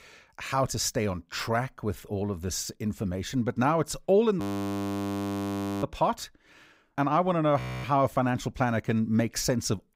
how to stay on track with all of this information, but now it's all in the pot. And I want to know how a financial planner can make sense of